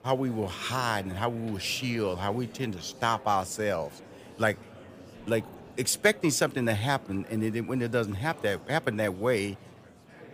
how we will hide and how we will shield, how we tend to stop ourselves, like like expecting something to happen and then when it doesn't happen that, happen that way,